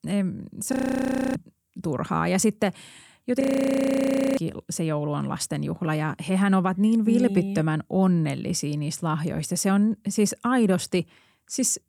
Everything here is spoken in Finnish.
se turhaa. Ja sitten jotenkin kuitenkin se joulu on lasten Ja hehän ovat niin vilpittömän niin. onnellisia niissä lahjoista. Se on siis aidosti, siis